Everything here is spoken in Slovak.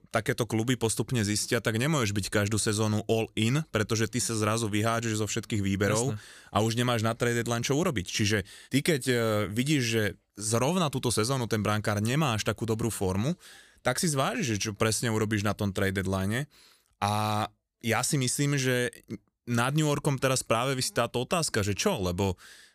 takéto kluby postupne zistia, tak nemôžeš byť každú sezónu all in, pretože ty sa zrazu vyhádzaš zo všetkých výberov Jasne. a už nemáš na trade deadline čo urobiť. Čiže ty keď uh, vidíš, že zrovna túto sezónu ten brankár nemá až takú dobrú formu, tak si zvážiš, čo presne urobíš na tom trade deadline a ja si myslím, že nad New Yorkom teraz práve vy si táto otázka, že čo, lebo